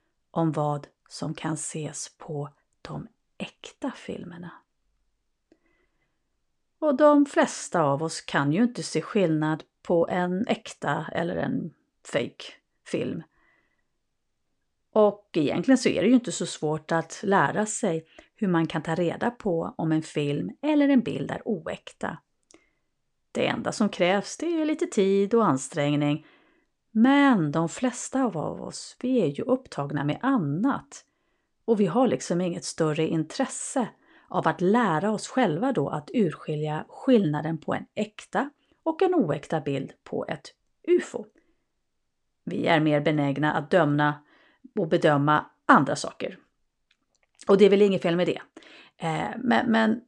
om vad som kan ses på de äkta filmerna. Och De flesta av oss kan ju inte se skillnad på en äkta eller en fake film. Och egentligen så är det ju inte så svårt att lära sig hur man kan ta reda på om en film eller en bild är oäkta. Det enda som krävs det är lite tid och ansträngning. Men de flesta av oss vi är ju upptagna med annat och vi har liksom inget större intresse av att lära oss själva då att urskilja skillnaden på en äkta och en oäkta bild på ett UFO. Vi är mer benägna att döma och bedöma andra saker. Och det är väl inget fel med det. Eh, men, men